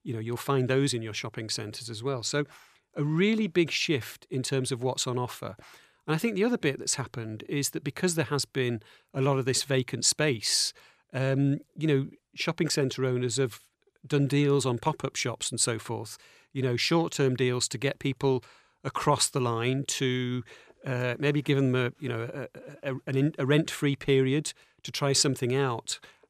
you know you'll find those in your shopping centres as well. So, a really big shift in terms of what's on offer. And I think the other bit that's happened is that because there has been a lot of this vacant space. Um, you know, shopping centre owners have done deals on pop up shops and so forth. You know, short term deals to get people across the line to uh, maybe give them a you know a, a, a rent free period to try something out.